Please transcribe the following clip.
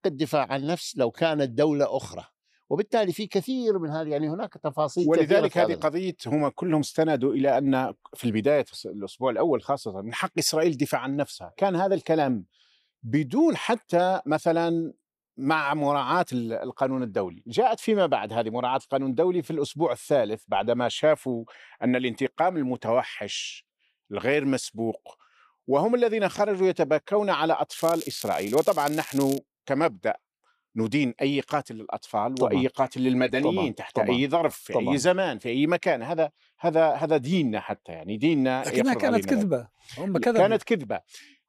الدفاع عن النفس لو كانت دوله اخرى وبالتالي في كثير من هذه يعني هناك تفاصيل ولذلك كثيرة هذه قضيه هم كلهم استندوا الى ان في البدايه في الاسبوع الاول خاصه من حق اسرائيل دفاع عن نفسها كان هذا الكلام بدون حتى مثلا مع مراعاه القانون الدولي، جاءت فيما بعد هذه مراعاه القانون الدولي في الاسبوع الثالث بعدما شافوا ان الانتقام المتوحش الغير مسبوق وهم الذين خرجوا يتبكون على اطفال اسرائيل، وطبعا نحن كمبدا ندين اي قاتل للاطفال واي قاتل للمدنيين تحت اي ظرف في اي زمان في اي مكان هذا هذا هذا ديننا حتى يعني ديننا لكنها كانت كذبه كذب. كانت كذبه